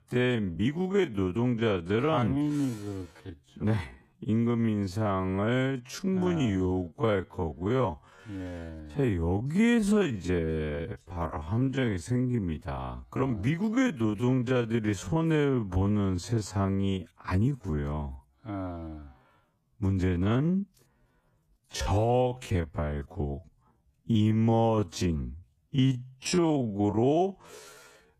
미국의 노동자들은 당연히 그렇겠죠. 네, 임금 인상을 충분히 네. 요구할 거고요. 네. 자, 여기에서 이제 바로 함정이 생깁니다. 그럼 네. 미국의 노동자들이 손해를 보는 세상이 아니고요. 네. 문제는 저개발국. 이머징 이쪽으로